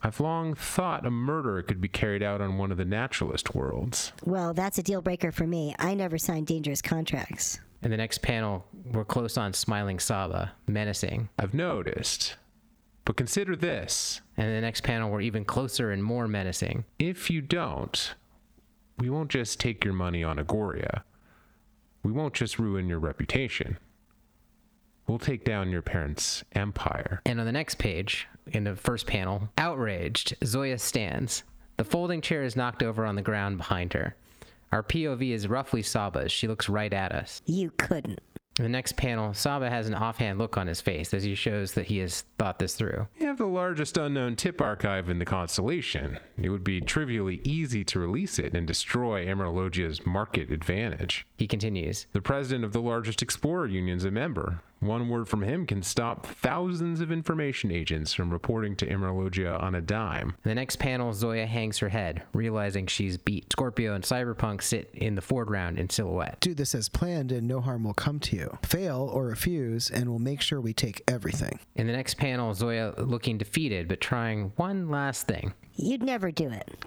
i've long thought a murder could be carried out on one of the naturalist worlds well that's a deal breaker for me i never sign dangerous contracts. in the next panel we're close on smiling saba menacing i've noticed but consider this. And in the next panel we're even closer and more menacing. If you don't, we won't just take your money on Agoria. We won't just ruin your reputation. We'll take down your parents' empire. And on the next page, in the first panel, outraged, Zoya stands. The folding chair is knocked over on the ground behind her. Our POV is roughly Saba's. She looks right at us. You couldn't the next panel, Saba has an offhand look on his face as he shows that he has thought this through. You have the largest unknown tip archive in the constellation. It would be trivially easy to release it and destroy Amorologia's market advantage. He continues. The president of the largest explorer union is a member. One word from him can stop thousands of information agents from reporting to Emerlogia on a dime. The next panel, Zoya hangs her head, realizing she's beat. Scorpio and Cyberpunk sit in the Ford round in silhouette. Do this as planned, and no harm will come to you. Fail or refuse, and we'll make sure we take everything. In the next panel, Zoya looking defeated, but trying one last thing. You'd never do it.